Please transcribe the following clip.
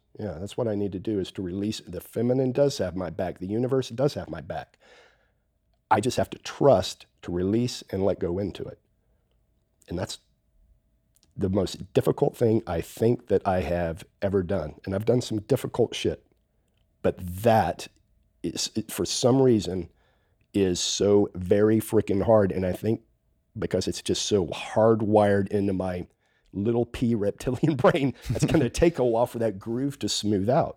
Yeah, that's what I need to do is to release. The feminine does have my back, the universe does have my back. I just have to trust to release and let go into it. And that's the most difficult thing I think that I have ever done. And I've done some difficult shit, but that is it, for some reason is so very freaking hard. And I think because it's just so hardwired into my little P reptilian brain, it's gonna take a while for that groove to smooth out.